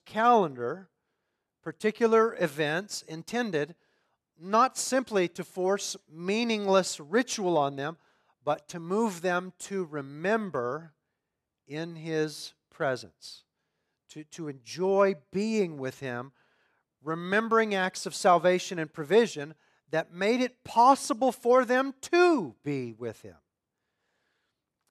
calendar particular events intended not simply to force meaningless ritual on them. But to move them to remember in his presence, to, to enjoy being with him, remembering acts of salvation and provision that made it possible for them to be with him.